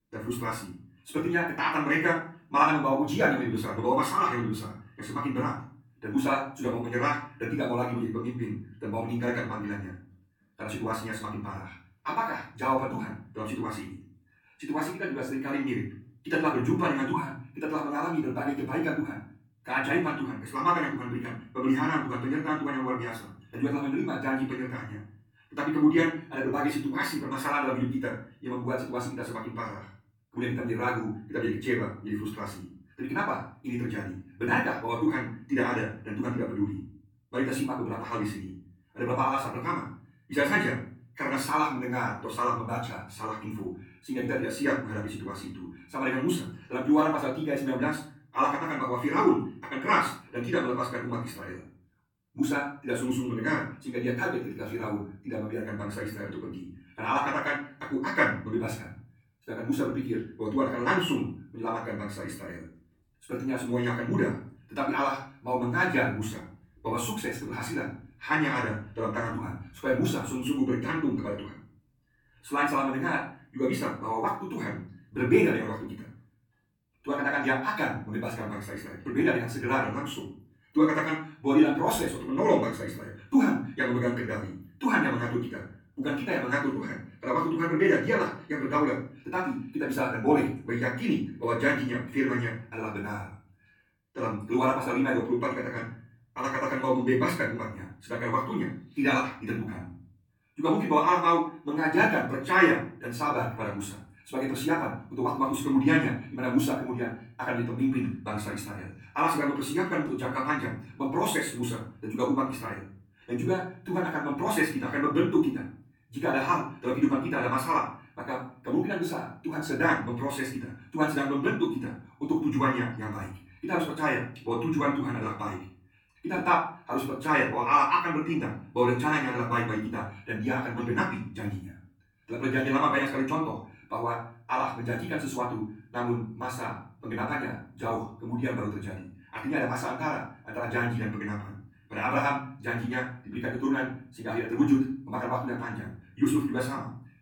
dan frustrasi. Sepertinya ketaatan mereka malahan membawa ujian yang lebih besar, membawa masalah yang lebih besar yang semakin berat. Dan Musa sudah mau menyerah, dan tidak mau lagi menjadi pemimpin, dan mau meninggalkan panggilannya karena situasinya semakin parah. Apakah jawaban Tuhan dalam situasi ini? Situasi kita juga seringkali mirip. Kita telah berjumpa dengan Tuhan, kita telah mengalami berbagai kebaikan Tuhan, keajaiban Tuhan, keselamatan yang Tuhan berikan, pemeliharaan Tuhan, penyertaan Tuhan yang luar biasa, dan juga telah menerima janji penyertaannya. Tetapi kemudian ada berbagai situasi permasalahan dalam hidup kita yang membuat situasi kita semakin parah. Kemudian kita menjadi ragu, kita menjadi kecewa, menjadi frustrasi. Tapi kenapa ini terjadi? Benarkah bahwa Tuhan tidak ada dan Tuhan tidak peduli? Mari kita simak beberapa hal di sini. Ada beberapa alasan pertama. Bisa saja karena salah mendengar atau salah membaca, salah info. Sehingga kita tidak siap menghadapi situasi itu Sama dengan Musa Dalam keluaran pasal 3 ayat 19 Allah katakan bahwa Firaun akan keras Dan tidak melepaskan umat Israel Musa tidak sungguh-sungguh mendengar Sehingga dia kaget ketika Firaun Tidak membiarkan bangsa Israel untuk pergi Karena Allah katakan Aku akan membebaskan Sedangkan Musa berpikir Bahwa Tuhan akan langsung Menyelamatkan bangsa Israel Sepertinya semuanya akan mudah, tetapi Allah mau mengajar Musa bahwa sukses keberhasilan hanya ada dalam tangan Tuhan supaya Musa sungguh-sungguh bergantung kepada Tuhan. Selain salah mendengar, juga bisa bahwa waktu Tuhan berbeda dengan waktu kita. Tuhan katakan Dia akan membebaskan bangsa Israel, berbeda dengan segera dan langsung. Tuhan katakan. Bahwa dia dalam proses untuk menolong bangsa Israel, Tuhan yang memegang kendali, Tuhan yang mengatur kita, bukan kita yang mengatur Tuhan. Karena waktu Tuhan berbeda, dialah yang berdaulat. Tetapi kita bisa dan boleh meyakini bahwa janjinya, firmanya adalah benar. Dalam Keluaran pasal 5:24 dikatakan Allah katakan mau membebaskan umatnya, sedangkan waktunya tidaklah ditentukan. Juga mungkin bahwa Allah mau mengajarkan percaya dan sabar kepada Musa Sebagai persiapan untuk waktu-waktu sekemudiannya di mana Musa kemudian akan menjadi pemimpin bangsa Israel Allah sedang mempersiapkan untuk jangka panjang Memproses Musa dan juga umat Israel Dan juga Tuhan akan memproses kita, akan membentuk kita Jika ada hal dalam kehidupan kita, ada masalah Maka kemungkinan besar Tuhan sedang memproses kita. Tuhan sedang membentuk kita untuk tujuannya yang baik. Kita harus percaya bahwa tujuan Tuhan adalah baik. Kita tetap harus percaya bahwa Allah akan bertindak, bahwa rencananya adalah baik bagi kita, dan Dia akan menggenapi janjinya. Dalam Perjanjian Lama, banyak sekali contoh bahwa Allah menjanjikan sesuatu, namun masa penggenapannya jauh. Kemudian baru terjadi. Artinya ada masa antara antara janji dan penggenapan. Pada Abraham, janjinya diberikan keturunan sehingga akhirnya terwujud, memakan waktu yang panjang. Yusuf juga sama.